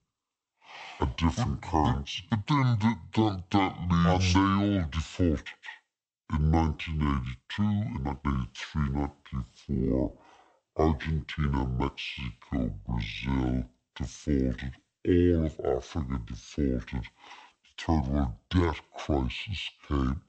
but, but, currency. But then th- th- that leads, and they all defaulted in 1982, in 1983, 1984. Argentina, Mexico, Brazil defaulted. All of Africa defaulted. The Third World debt crisis came.